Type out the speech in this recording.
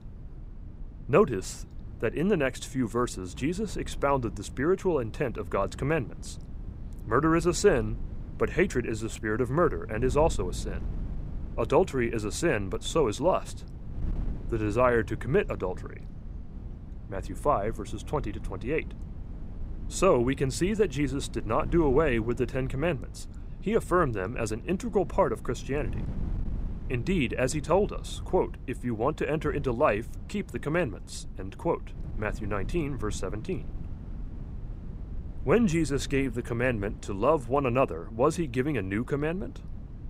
notice that in the next few verses Jesus expounded the spiritual intent of God's commandments murder is a sin but hatred is the spirit of murder and is also a sin adultery is a sin but so is lust the desire to commit adultery Matthew 5 verses 20 to 28 so, we can see that Jesus did not do away with the Ten Commandments. He affirmed them as an integral part of Christianity. Indeed, as he told us, quote, If you want to enter into life, keep the commandments. Quote. Matthew 19, verse 17. When Jesus gave the commandment to love one another, was he giving a new commandment?